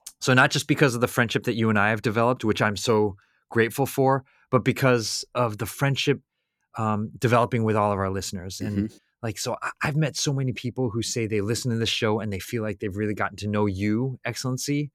So not just because of the friendship that you and I have developed, which I'm so grateful for, but because of the friendship um, developing with all of our listeners and. Mm-hmm. Like so, I've met so many people who say they listen to this show and they feel like they've really gotten to know you, Excellency.